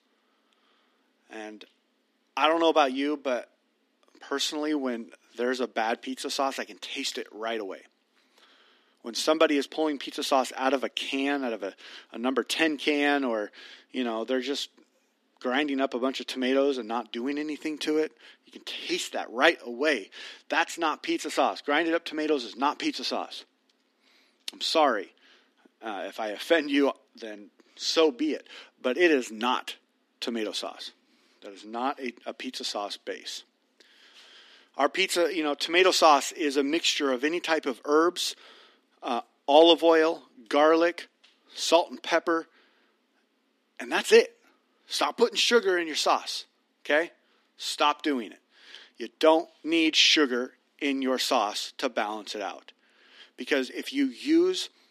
And I don't know about you, but personally, when there's a bad pizza sauce, I can taste it right away. When somebody is pulling pizza sauce out of a can, out of a, a number 10 can, or you know, they're just grinding up a bunch of tomatoes and not doing anything to it. You can taste that right away. That's not pizza sauce. Grinded up tomatoes is not pizza sauce. I'm sorry uh, if I offend you, then so be it. But it is not tomato sauce. That is not a, a pizza sauce base. Our pizza, you know, tomato sauce is a mixture of any type of herbs, uh, olive oil, garlic, salt, and pepper. And that's it. Stop putting sugar in your sauce. Okay? Stop doing it. You don't need sugar in your sauce to balance it out. Because if you use